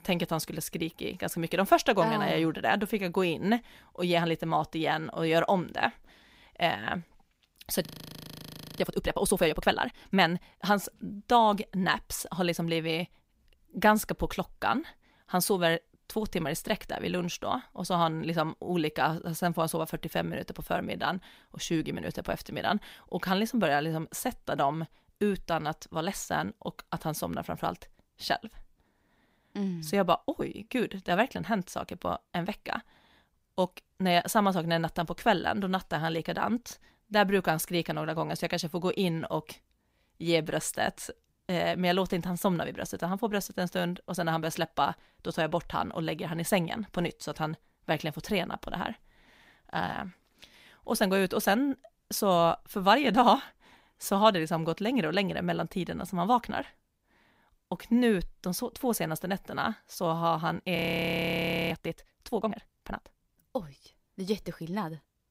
tänker att han skulle skrika ganska mycket. De första gångerna ah, ja. jag gjorde det, då fick jag gå in och ge han lite mat igen och göra om det. Eh, så att jag har fått upprepa, och så får jag göra på kvällar. Men hans dagnaps har liksom blivit ganska på klockan. Han sover två timmar i sträck där vid lunch då, och så har han liksom olika, sen får han sova 45 minuter på förmiddagen och 20 minuter på eftermiddagen. Och han liksom börjar liksom sätta dem utan att vara ledsen och att han somnar framförallt själv. Mm. Så jag bara, oj, gud, det har verkligen hänt saker på en vecka. Och när jag, samma sak när natten på kvällen, då nattar han likadant. Där brukar han skrika några gånger, så jag kanske får gå in och ge bröstet. Men jag låter inte han somna vid bröstet, han får bröstet en stund och sen när han börjar släppa, då tar jag bort han och lägger han i sängen på nytt så att han verkligen får träna på det här. Och sen går jag ut och sen så för varje dag så har det liksom gått längre och längre mellan tiderna som han vaknar. Och nu de två senaste nätterna så har han ätit två gånger per natt. Oj, det är jätteskillnad.